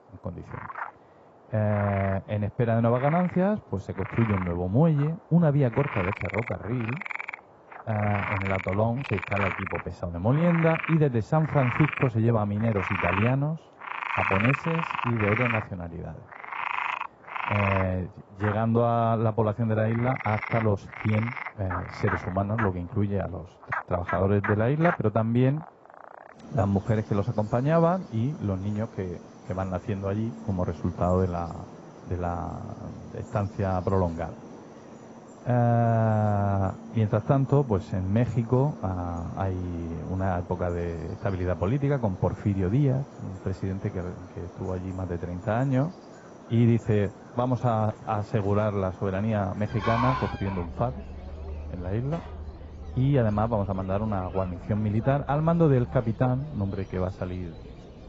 en condiciones. Eh, en espera de nuevas ganancias, pues se construye un nuevo muelle, una vía corta de ferrocarril, eh, en el atolón se instala equipo pesado de molienda y desde San Francisco se lleva a mineros italianos, japoneses y de otras nacionalidades. Eh, llegando a la población de la isla hasta los 100 eh, seres humanos, lo que incluye a los t- trabajadores de la isla, pero también las mujeres que los acompañaban y los niños que que van naciendo allí como resultado de la, de la estancia prolongada. Uh, mientras tanto, pues en México uh, hay una época de estabilidad política con Porfirio Díaz, un presidente que, que estuvo allí más de 30 años, y dice, vamos a asegurar la soberanía mexicana construyendo un faro en la isla, y además vamos a mandar una guarnición militar al mando del capitán, nombre que va a salir.